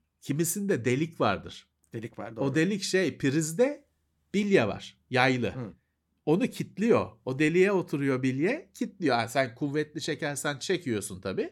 Kimisinde delik vardır. Delik var doğru. O delik şey prizde bilye var. Yaylı. Hı. Onu kitliyor. O deliğe oturuyor bilye. Kitliyor. Yani sen kuvvetli çekersen çekiyorsun tabi